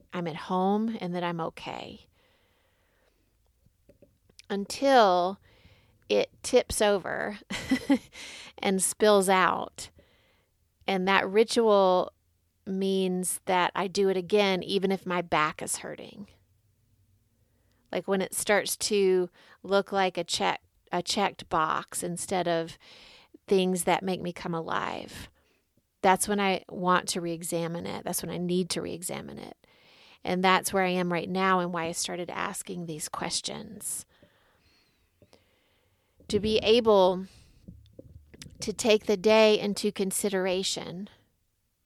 I'm at home and that I'm okay. Until it tips over and spills out. And that ritual means that I do it again, even if my back is hurting. Like when it starts to look like a, check, a checked box instead of things that make me come alive. That's when I want to re examine it. That's when I need to re examine it. And that's where I am right now and why I started asking these questions to be able to take the day into consideration